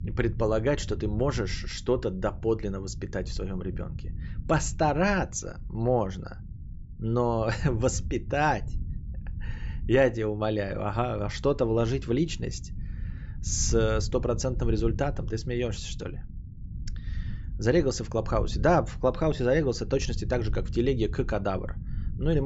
предполагать, что ты можешь что-то доподлинно воспитать в своем ребенке. Постараться можно, но воспитать, я тебя умоляю, ага, что-то вложить в личность с стопроцентным результатом, ты смеешься, что ли? Зарегался в Клабхаусе. Да, в Клабхаусе зарегался в точности так же, как в телеге к кадавр. Ну или